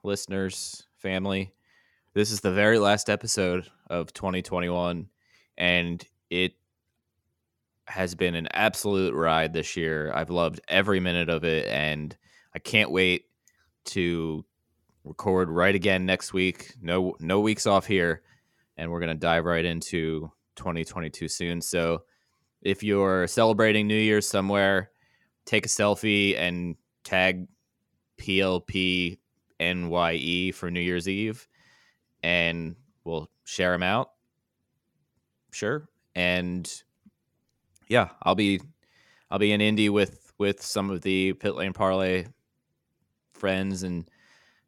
listeners family this is the very last episode of 2021 and it has been an absolute ride this year. I've loved every minute of it and I can't wait to record right again next week. No, no weeks off here. And we're going to dive right into 2022 soon. So if you're celebrating New Year's somewhere, take a selfie and tag PLP NYE for New Year's Eve and we'll share them out. Sure. And yeah, I'll be, I'll be in Indy with, with some of the pit lane parlay friends and